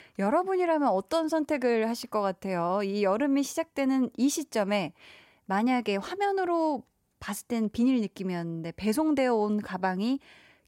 여러분이라면 어떤 선택을 하실 것 같아요? 이 여름이 시작되는 이 시점에 만약에 화면으로 봤을 땐 비닐 느낌이었는데 배송되어 온 가방이